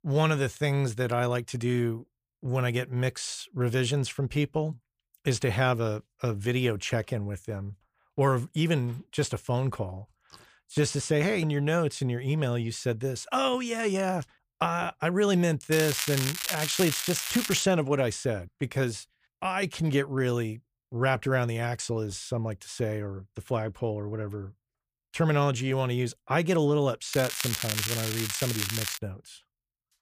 one of the things that I like to do when I get mixed revisions from people is to have a, a video check in with them or even just a phone call, just to say, Hey, in your notes, in your email, you said this. Oh, yeah, yeah. Uh, I really meant this. And actually, it's just 2% of what I said because I can get really wrapped around the axle is some like to say, or the flagpole or whatever terminology you want to use. I get a little upset sometimes when I read somebody's mixed notes.